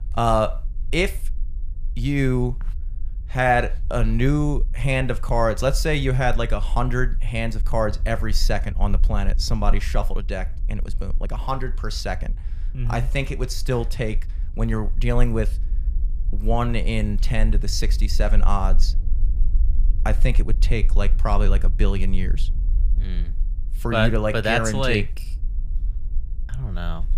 uh if you had a new hand of cards, let's say you had like a hundred hands of cards every second on the planet, somebody shuffled a deck and it was boom like a hundred per second. Mm-hmm. I think it would still take when you're dealing with one in ten to the sixty seven odds. I think it would take like probably like a billion years mm. for but, you to like but guarantee. That's like, I don't know.